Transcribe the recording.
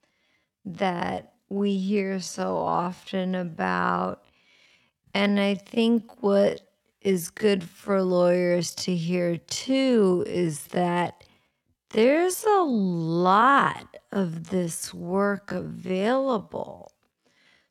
that we hear so often about. And I think what is good for lawyers to hear too is that there's a lot of this work available.